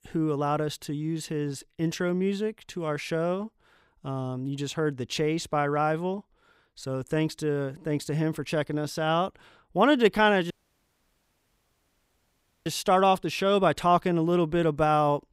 who allowed us to use his intro music to our show. Um, you just heard the chase by Rival, so thanks to thanks to him for checking us out. Wanted to kind of just start off the show by talking a little bit about